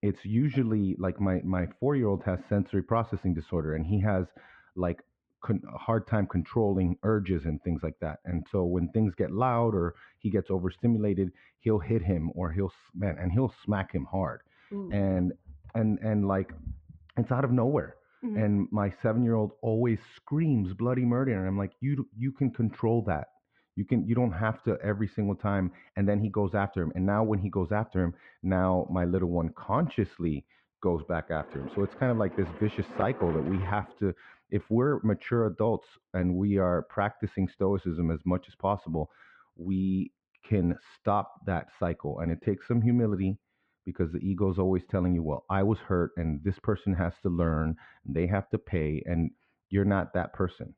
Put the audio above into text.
it's usually like my my 4-year-old has sensory processing disorder and he has like a con- hard time controlling urges and things like that. And so when things get loud or he gets overstimulated, he'll hit him or he'll man and he'll smack him hard. Ooh. And and and like it's out of nowhere. Mm-hmm. and my seven-year-old always screams bloody murder and i'm like you, you can control that you can you don't have to every single time and then he goes after him and now when he goes after him now my little one consciously goes back after him so it's kind of like this vicious cycle that we have to if we're mature adults and we are practicing stoicism as much as possible we can stop that cycle and it takes some humility because the ego is always telling you well i was hurt and this person has to learn and they have to pay and you're not that person